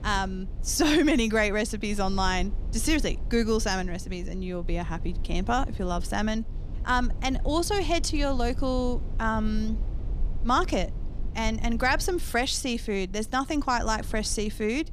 Um, so many great recipes online. Just seriously, Google salmon recipes and you'll be a happy camper if you love salmon. Um, and also head to your local um, market and, and grab some fresh seafood. There's nothing quite like fresh seafood.